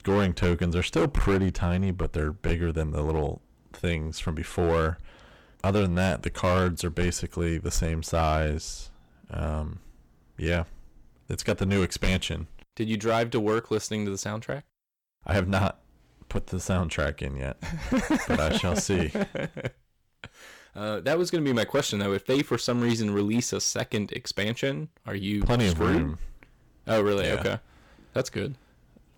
tokens are still pretty tiny but they're bigger than the little things from before other than that the cards are basically the same size um, yeah it's got the new expansion did you drive to work listening to the soundtrack i have not put the soundtrack in yet but i shall see uh, that was going to be my question though if they for some reason release a second expansion are you plenty screwed? of room oh really yeah. okay that's good